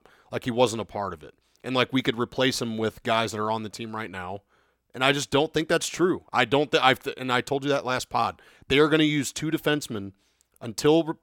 Like he wasn't a part of it. And like we could replace him with guys that are on the team right now. And I just don't think that's true. I don't think – I've th- and I told you that last pod. They are going to use two defensemen until